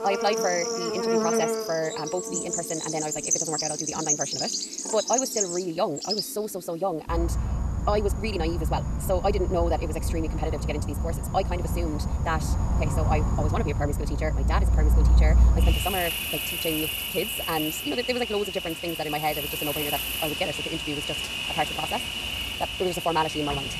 i applied for the interview process for um, both the in-person and then i was like if it doesn't work out i'll do the online version of it but i was still really young i was so so so young and i was really naive as well so, I didn't know that it was extremely competitive to get into these courses. I kind of assumed that, okay, so I always want to be a primary school teacher. My dad is a primary school teacher. I spent the summer like teaching kids. And, you know, there, there was like loads of different things that in my head, it was just a no brainer that I would get it, that the interview was just a part of the process, that it was just a formality in my mind.